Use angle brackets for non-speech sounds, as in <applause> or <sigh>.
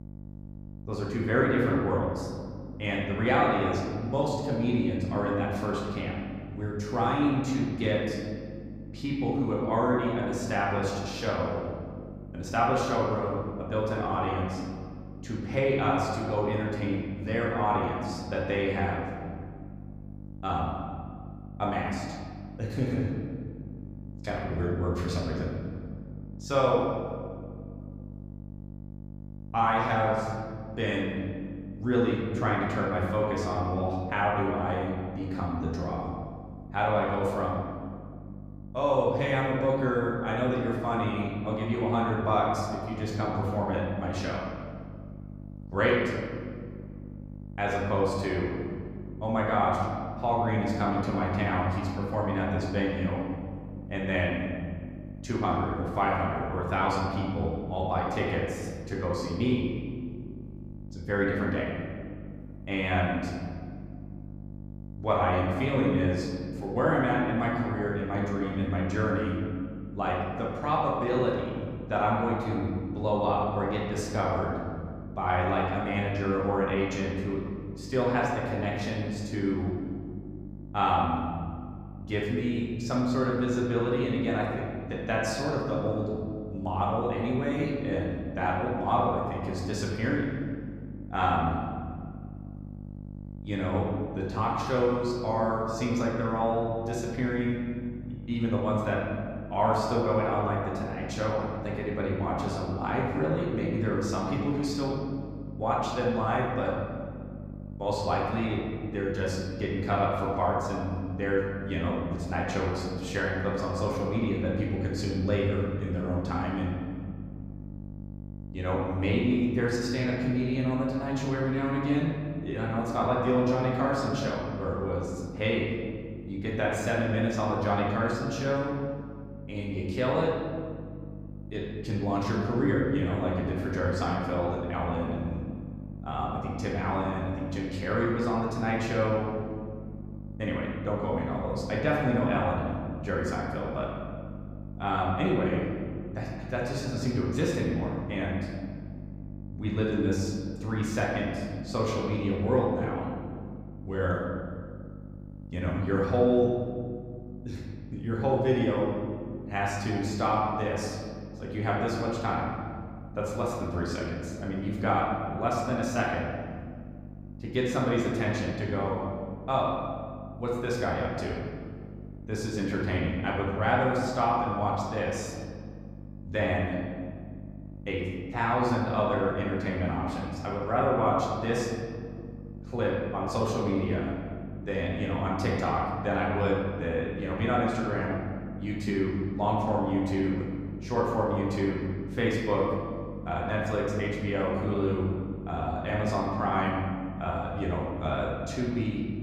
Those are two very different worlds. And the reality is, most comedians are in that first camp. We're trying to get people who have already an established show. An established showroom, a built in audience to pay us to go entertain their audience that they have um, amassed. <laughs> it's kind of a weird word for some reason. So I have been really trying to turn my focus on well, how do I become the draw? How do I go from. Oh, hey, I'm a booker. I know that you're funny. I'll give you a hundred bucks if you just come perform at my show. Great. As opposed to, oh my gosh, Paul Green is coming to my town. He's performing at this venue. And then 200 or 500 or 1,000 people all buy tickets to go see me. It's a very different game. And what I am feeling is, for where I'm at in my career, in my dream, in my journey, like the probability that I'm going to blow up or get discovered by like a manager or an agent who still has the connections to, um, give me some sort of visibility. And again, I think th- that's sort of the old model, anyway. And that old model, I think, is disappearing. Um. You know, the talk shows are, seems like they're all disappearing. Even the ones that are still going on, like The Tonight Show, I don't think anybody watches them live, really. Maybe there are some people who still watch them live, but most likely they're just getting cut up for parts. And they're, you know, The Tonight Show is sharing clips on social media that people consume later in their own time. And, you know, maybe there's a stand up comedian on The Tonight Show every now and again. You know, it's not like the old Johnny Carson show where it was, hey, you get that seven minutes on the Johnny Carson show and you kill it, it can launch your career, you know, like it did for Jerry Seinfeld and Ellen. And um, I think Tim Allen, I think Jim Carrey was on The Tonight Show. Anyway, don't quote me on all those. I definitely know Ellen and Jerry Seinfeld, but um, anyway, that, that just doesn't seem to exist anymore. And we live in this. 3 second social media world now where you know your whole <laughs> your whole video has to stop this it's like you have this much time that's less than 3 seconds i mean you've got less than a second to get somebody's attention to go oh what's this guy up to this is entertaining i would rather stop and watch this than a th- Thousand other entertainment options. I would rather watch this clip on social media than you know on TikTok than I would the you know being on Instagram, YouTube, long form YouTube, short form YouTube, Facebook, uh, Netflix, HBO, Hulu, uh, Amazon Prime, uh, you know, uh, Tubi,